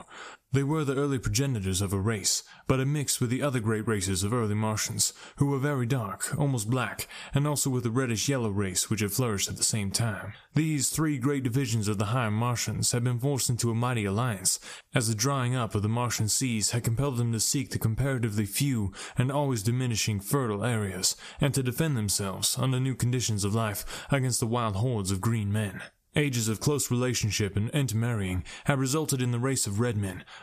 They were the early progenitors of a race, but a mix with the other great races of early Martians, who were very dark, almost black, and also with the reddish yellow race, which had flourished at the same time. These three great divisions of the higher Martians had been forced into a mighty alliance, as the drying up of the Martian seas had compelled them to seek the comparatively few and always diminishing fertile areas, and to defend themselves under new conditions of life against the wild hordes of green men. Ages of close relationship and intermarrying had resulted in the race of red men.